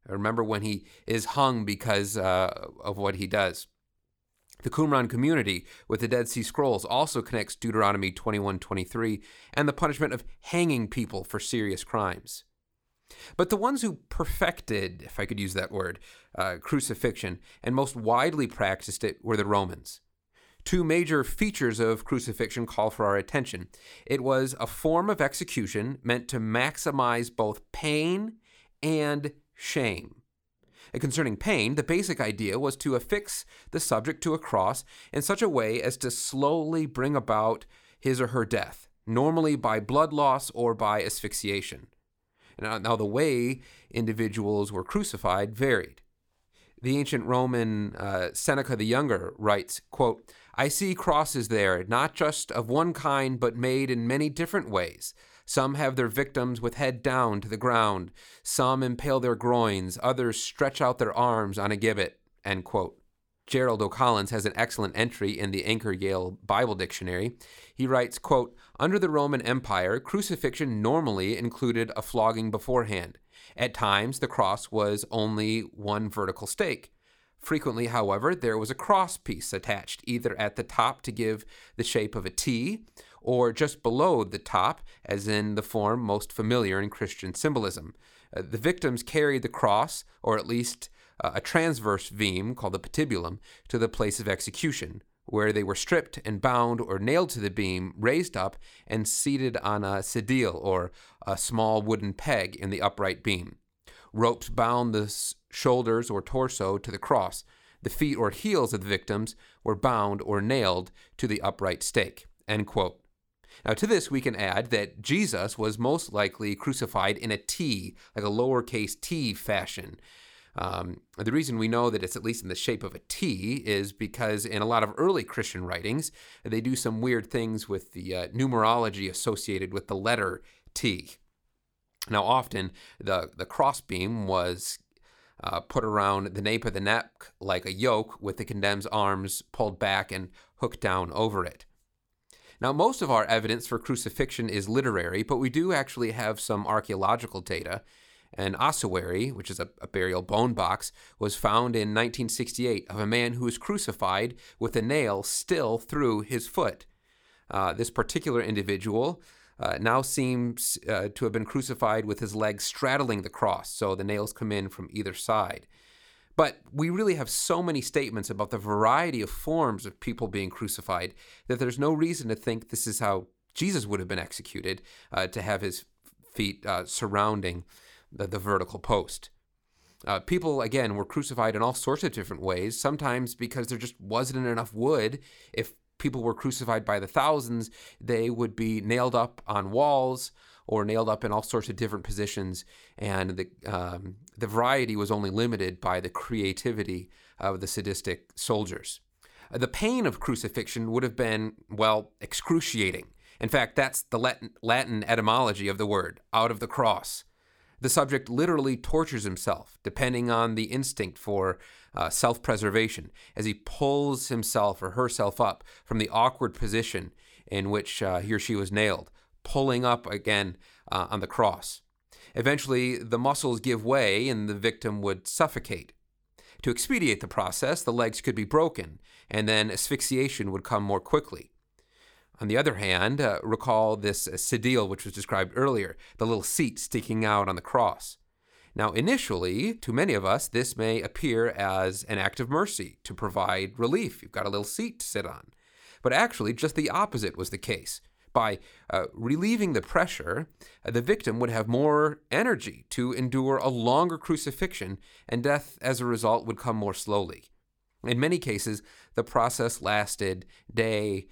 I remember when he is hung because uh, of what he does. The Qumran community with the Dead Sea Scrolls also connects Deuteronomy 21:23 and the punishment of hanging people for serious crimes. But the ones who perfected, if I could use that word, uh, crucifixion and most widely practiced it were the Romans. Two major features of crucifixion call for our attention. It was a form of execution meant to maximize both pain and shame. And concerning pain, the basic idea was to affix the subject to a cross in such a way as to slowly bring about his or her death, normally by blood loss or by asphyxiation. Now, now the way individuals were crucified varied. The ancient Roman uh, Seneca the Younger writes, quote, I see crosses there, not just of one kind, but made in many different ways. Some have their victims with head down to the ground, some impale their groins, others stretch out their arms on a gibbet. End quote. Gerald O'Collins has an excellent entry in the Anchor Yale Bible Dictionary. He writes, quote, "Under the Roman Empire, crucifixion normally included a flogging beforehand. At times, the cross was only one vertical stake. Frequently, however, there was a cross piece attached either at the top to give the shape of a T or just below the top as in the form most familiar in Christian symbolism. The victims carried the cross or at least a transverse beam called the patibulum to the place of execution, where they were stripped and bound or nailed to the beam, raised up and seated on a sedile or a small wooden peg in the upright beam. Ropes bound the shoulders or torso to the cross. The feet or heels of the victims were bound or nailed to the upright stake. End quote. Now, to this, we can add that Jesus was most likely crucified in a T, like a lowercase T fashion. Um, the reason we know that it's at least in the shape of a T is because in a lot of early Christian writings, they do some weird things with the uh, numerology associated with the letter T. Now, often the the crossbeam was uh, put around the nape of the neck like a yoke, with the condemned's arms pulled back and hooked down over it. Now, most of our evidence for crucifixion is literary, but we do actually have some archaeological data. An ossuary, which is a, a burial bone box, was found in 1968 of a man who was crucified with a nail still through his foot. Uh, this particular individual uh, now seems uh, to have been crucified with his legs straddling the cross, so the nails come in from either side. But we really have so many statements about the variety of forms of people being crucified that there's no reason to think this is how Jesus would have been executed uh, to have his feet uh, surrounding. The, the vertical post. Uh, people, again, were crucified in all sorts of different ways. Sometimes because there just wasn't enough wood. If people were crucified by the thousands, they would be nailed up on walls or nailed up in all sorts of different positions. And the, um, the variety was only limited by the creativity of the sadistic soldiers. The pain of crucifixion would have been, well, excruciating. In fact, that's the Latin, Latin etymology of the word out of the cross. The subject literally tortures himself, depending on the instinct for uh, self preservation, as he pulls himself or herself up from the awkward position in which uh, he or she was nailed, pulling up again uh, on the cross. Eventually, the muscles give way and the victim would suffocate. To expedite the process, the legs could be broken and then asphyxiation would come more quickly. On the other hand, uh, recall this sedile uh, which was described earlier, the little seat sticking out on the cross. Now initially, to many of us this may appear as an act of mercy to provide relief. You've got a little seat to sit on. But actually, just the opposite was the case. By uh, relieving the pressure, uh, the victim would have more energy to endure a longer crucifixion and death as a result would come more slowly. In many cases, the process lasted day